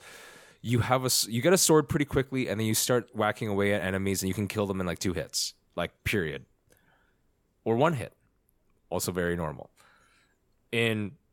you have a, you get a sword pretty quickly and then you start whacking away at enemies and you can kill them in like two hits, like period, or one hit. Also very normal. In